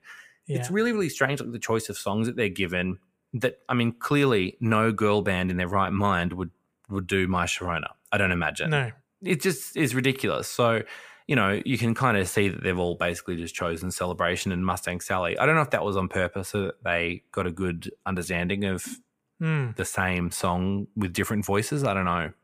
Yeah. It's really, really strange like the choice of songs that they're given that, I mean, clearly no girl band in their right mind would, would do My Sharona. I don't imagine. No. It just is ridiculous. So, you know, you can kind of see that they've all basically just chosen Celebration and Mustang Sally. I don't know if that was on purpose so they got a good understanding of. Mm. The same song with different voices, I don't know it